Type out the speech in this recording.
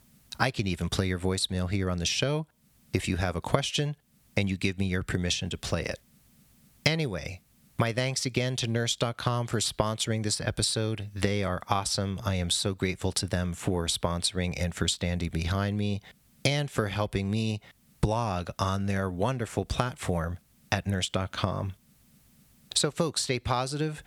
I can even play your voicemail here on the show. If you have a question and you give me your permission to play it. Anyway, my thanks again to Nurse.com for sponsoring this episode. They are awesome. I am so grateful to them for sponsoring and for standing behind me and for helping me blog on their wonderful platform at Nurse.com. So, folks, stay positive,